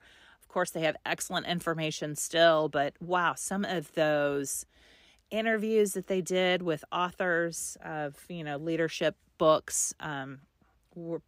Of course, they have excellent information still. But wow, some of those interviews that they did with authors of you know leadership books um, were